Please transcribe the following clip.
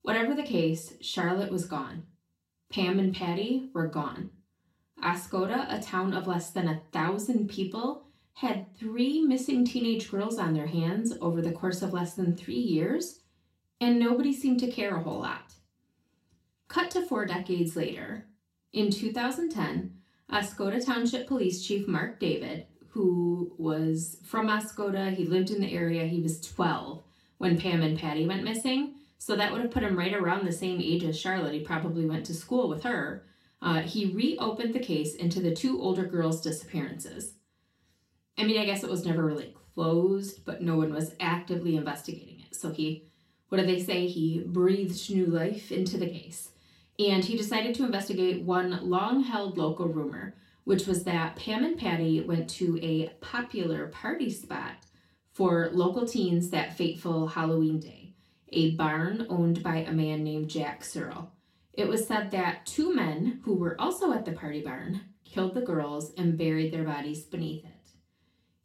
Whatever the case, Charlotte was gone. Pam and Patty were gone. Askota, a town of less than a thousand people, had three missing teenage girls on their hands over the course of less than three years. And nobody seemed to care a whole lot. Cut to four decades later, in 2010, Oscoda Township Police Chief Mark David, who was from Oscoda, he lived in the area, he was 12 when Pam and Patty went missing. So that would have put him right around the same age as Charlotte. He probably went to school with her. Uh, he reopened the case into the two older girls' disappearances. I mean, I guess it was never really closed, but no one was actively investigating it. So he. What do they say? He breathed new life into the case. And he decided to investigate one long held local rumor, which was that Pam and Patty went to a popular party spot for local teens that fateful Halloween day a barn owned by a man named Jack Searle. It was said that two men, who were also at the party barn, killed the girls and buried their bodies beneath it.